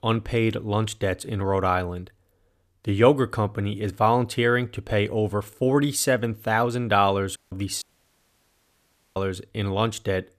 unpaid lunch debts in Rhode Island. The yogurt company is volunteering to pay over $47,000 of the $77,000 in lunch debt